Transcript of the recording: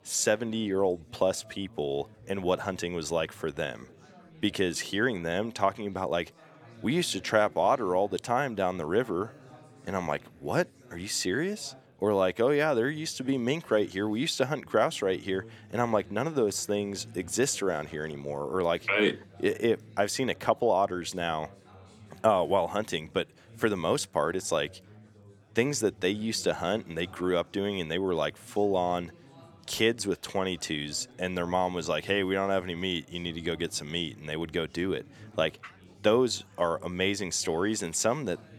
70 year old plus people and what hunting was like for them. Because hearing them talking about like, we used to trap otter all the time down the river. And I'm like, what? Are you serious? Or, like, oh yeah, there used to be mink right here. We used to hunt grouse right here. And I'm like, none of those things exist around here anymore. Or, like, right. we, if I've seen a couple otters now uh, while hunting, but for the most part, it's like things that they used to hunt and they grew up doing. And they were like full on kids with 22s. And their mom was like, hey, we don't have any meat. You need to go get some meat. And they would go do it. Like, those are amazing stories and some that